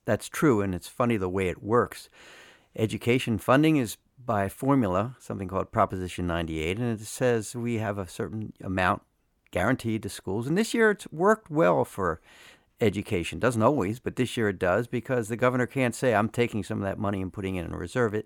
that's true and it's funny the way it works education funding is by formula something called proposition 98 and it says we have a certain amount guaranteed to schools and this year it's worked well for education doesn't always but this year it does because the governor can't say I'm taking some of that money and putting it in a reserve it